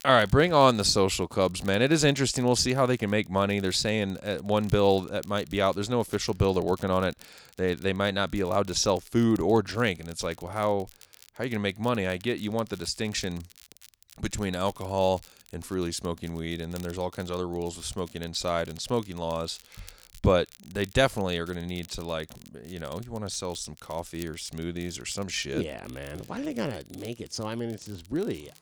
all right, bring on the social Cubs, man. It is interesting. We'll see how they can make money. They're saying at one bill that might be out. There's no official bill. They're working on it. They they might not be allowed to sell food or drink. And it's like, well, how how are you gonna make money? I get you want the distinction between alcohol and freely smoking weed. And then there's all kinds of other rules with smoking inside and smoking laws but they definitely are gonna to need to like you know you want to sell some coffee or smoothies or some shit. Yeah, man, why do they gotta make it? So I mean, it's just really